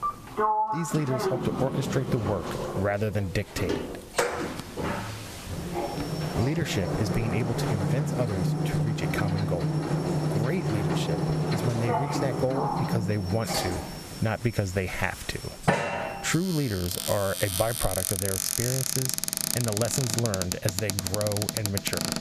These leaders help to orchestrate the work rather than dictate it. Leadership is being able to convince others to reach a common goal. Great leadership is when they reach that goal because they want to, not because they have to. True leaders are a byproduct of their experiences and the lessons learned as they grow and mature.